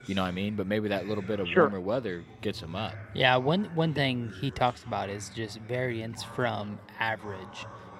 you know what i mean but maybe that little bit of sure. warmer weather gets them up yeah one one thing he talks about is just variance from average